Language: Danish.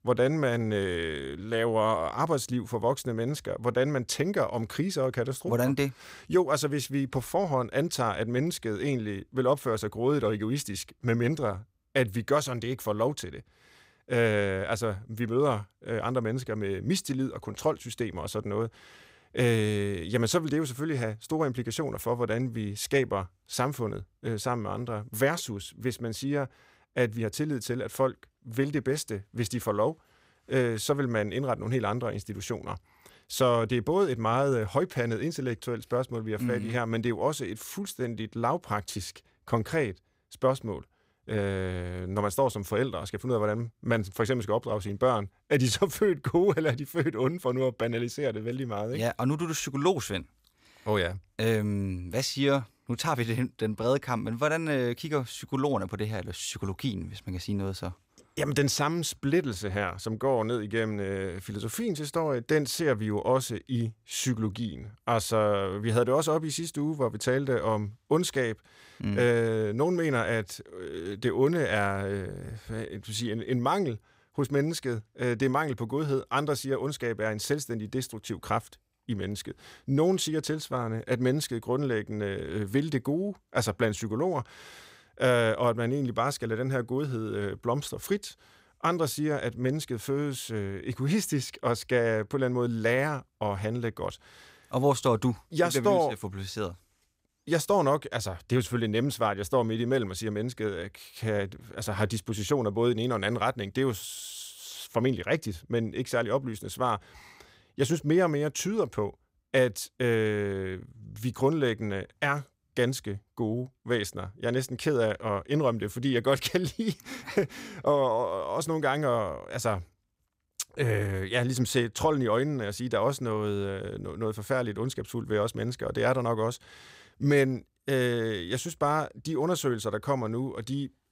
hvordan man øh, laver arbejdsliv for voksne mennesker, hvordan man tænker om kriser og katastrofer. Hvordan det? Jo, altså hvis vi på forhånd antager, at mennesket egentlig vil opføre sig grådigt og egoistisk, med mindre, at vi gør sådan, det ikke får lov til det. Øh, altså, vi møder øh, andre mennesker med mistillid og kontrolsystemer og sådan noget. Øh, jamen, så vil det jo selvfølgelig have store implikationer for, hvordan vi skaber samfundet øh, sammen med andre. Versus, hvis man siger, at vi har tillid til, at folk vil det bedste, hvis de får lov, øh, så vil man indrette nogle helt andre institutioner. Så det er både et meget højpandet intellektuelt spørgsmål, vi har fat mm. i her, men det er jo også et fuldstændigt lavpraktisk, konkret spørgsmål, øh, når man står som forældre og skal finde ud af, hvordan man eksempel skal opdrage sine børn. Er de så født gode, eller er de født onde for nu at banalisere det vældig meget? Ikke? Ja, og nu er du psykolog, Åh oh, ja. Øhm, hvad siger... Nu tager vi den brede kamp, men hvordan kigger psykologerne på det her, eller psykologien, hvis man kan sige noget så? Jamen, den samme splittelse her, som går ned igennem øh, filosofiens historie, den ser vi jo også i psykologien. Altså, vi havde det også op i sidste uge, hvor vi talte om ondskab. Mm. Øh, Nogle mener, at det onde er øh, hvad sige, en, en mangel hos mennesket. Øh, det er mangel på godhed. Andre siger, at ondskab er en selvstændig destruktiv kraft i mennesket. Nogle siger tilsvarende, at mennesket grundlæggende vil det gode, altså blandt psykologer, øh, og at man egentlig bare skal lade den her godhed øh, blomstre frit. Andre siger, at mennesket fødes øh, egoistisk og skal på en eller anden måde lære at handle godt. Og hvor står du? Jeg i der, vi står... Det jeg, jeg står nok, altså det er jo selvfølgelig nemme svar, at jeg står midt imellem og siger, at mennesket altså, har dispositioner både i den ene og den anden retning. Det er jo s- formentlig rigtigt, men ikke særlig oplysende svar. Jeg synes mere og mere tyder på, at øh, vi grundlæggende er ganske gode væsner. Jeg er næsten ked af at indrømme det, fordi jeg godt kan lide. og, og også nogle gange og, altså, øh, jeg har ligesom se trolden i øjnene og sige, at der er også noget, øh, noget forfærdeligt ondskabsfuldt ved os mennesker, og det er der nok også. Men øh, jeg synes bare, de undersøgelser, der kommer nu, og de